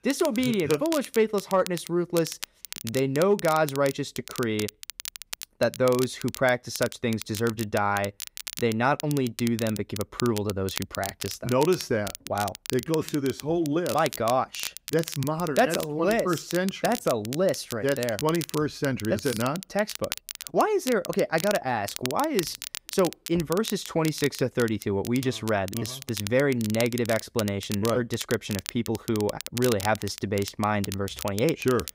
Disobedient, foolish, faithless, heartless, ruthless. They know God's righteous decree that those who practice such things deserve to die. They not only do them but give approval to those who practice them. Notice that. Wow, it goes through this whole list. My gosh, that's modern. That's, that's a 21st list. century. That's a list right that's there. That's 21st century, that's is it not? Textbook. Why is there? Okay, I gotta ask. Why is so in verses 26 to 32? What we just read uh-huh. this this very negative explanation or right. description of people who really have this debased mind in verse 28. Sure.